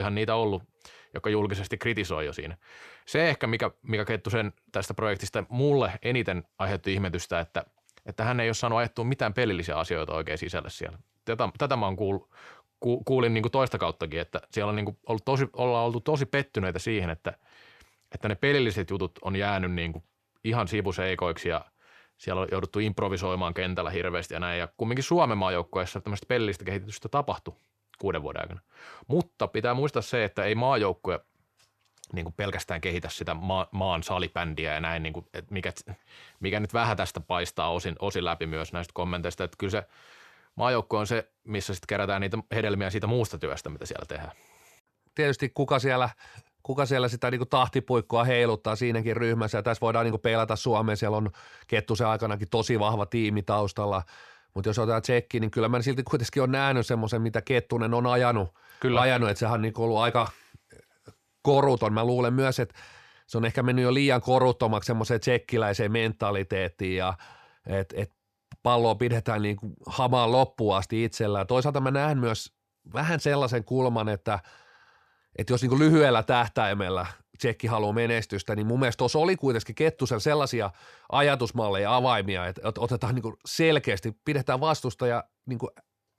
niitä ollut, joka julkisesti kritisoi jo siinä. Se ehkä, mikä, mikä Kettusen tästä projektista mulle eniten aiheutti ihmetystä, että, että hän ei ole saanut ajettua mitään pelillisiä asioita oikein sisällä siellä. Tätä, tätä mä oon kuullu, ku, kuulin niin toista kauttakin, että siellä on niin ollut tosi, ollaan oltu tosi pettyneitä siihen, että, että ne pelilliset jutut on jäänyt niin ihan sivuseikoiksi ja siellä on jouduttu improvisoimaan kentällä hirveästi ja näin ja kumminkin Suomen maajoukkueessa tämmöistä pelillistä kehitystä tapahtui kuuden vuoden aikana. Mutta pitää muistaa se, että ei maajoukkue niin pelkästään kehitä sitä ma- maan salibändiä ja näin, niin kuin, että mikä, mikä nyt vähän tästä paistaa osin, osin läpi myös näistä kommenteista. Että kyllä se, maajoukko on se, missä sitten kerätään niitä hedelmiä siitä muusta työstä, mitä siellä tehdään. Tietysti kuka siellä, kuka siellä sitä niinku tahtipuikkoa heiluttaa siinäkin ryhmässä, ja tässä voidaan niinku pelata Suomeen, siellä on se aikanakin tosi vahva tiimi taustalla, mutta jos otetaan tsekki, niin kyllä mä silti kuitenkin on nähnyt semmoisen, mitä Kettunen on ajanut, kyllä. Ajanut, että sehän on niinku ollut aika koruton, mä luulen myös, että se on ehkä mennyt jo liian koruttomaksi semmoiseen tsekkiläiseen mentaliteettiin, ja et, et Palloa pidetään niin kuin hamaan loppuun asti itsellään. Toisaalta mä näen myös vähän sellaisen kulman, että, että jos niin kuin lyhyellä tähtäimellä Tsekki haluaa menestystä, niin mun mielestä tuossa oli kuitenkin Kettusen sellaisia ajatusmalleja, avaimia, että otetaan niin kuin selkeästi, pidetään vastusta ja niin kuin